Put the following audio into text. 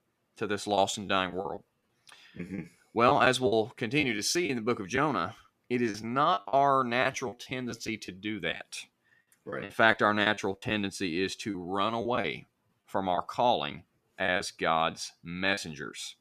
to this lost and dying world? Mm-hmm. Well, as we'll continue to see in the book of Jonah, it is not our natural tendency to do that. Right. In fact, our natural tendency is to run away from our calling as God's messengers